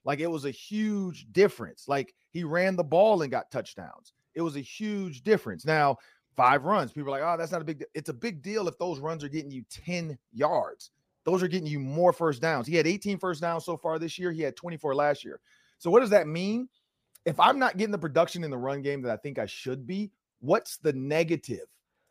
like it was a huge difference like he ran the ball and got touchdowns it was a huge difference now five runs people are like oh that's not a big de-. it's a big deal if those runs are getting you 10 yards those are getting you more first downs he had 18 first downs so far this year he had 24 last year so what does that mean if i'm not getting the production in the run game that i think i should be What's the negative